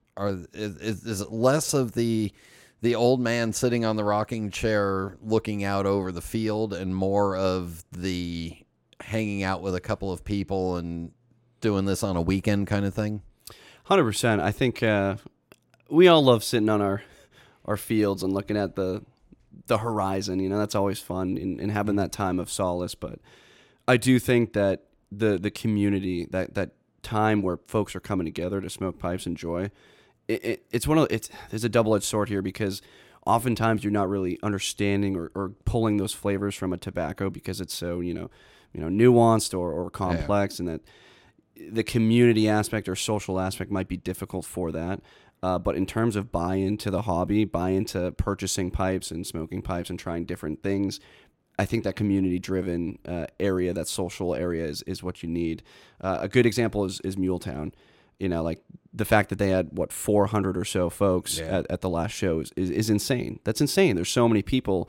are, is, is it less of the the old man sitting on the rocking chair looking out over the field, and more of the hanging out with a couple of people and doing this on a weekend kind of thing? Hundred percent. I think uh, we all love sitting on our our fields and looking at the the horizon. You know, that's always fun and having that time of solace. But I do think that the the community that that time where folks are coming together to smoke pipes and joy. It, it, it's one of the it's there's a double-edged sword here because oftentimes you're not really understanding or, or pulling those flavors from a tobacco because it's so you know you know nuanced or, or complex yeah, yeah. and that the community aspect or social aspect might be difficult for that uh, but in terms of buy into the hobby buy into purchasing pipes and smoking pipes and trying different things i think that community driven uh, area that social area is is what you need uh, a good example is is mule town you know like the fact that they had, what, 400 or so folks yeah. at, at the last show is, is, is insane. That's insane. There's so many people,